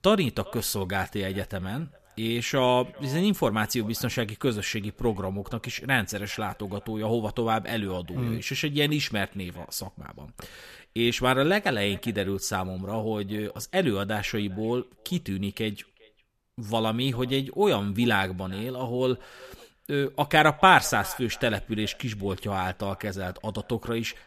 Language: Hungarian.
tanít a közszolgálti egyetemen, és az a információbiztonsági közösségi programoknak is rendszeres látogatója, hova tovább előadója, mm. is, és egy ilyen ismert név a szakmában. És már a legelején kiderült számomra, hogy az előadásaiból kitűnik egy. valami, hogy egy olyan világban él, ahol akár a pár száz fős település kisboltja által kezelt adatokra is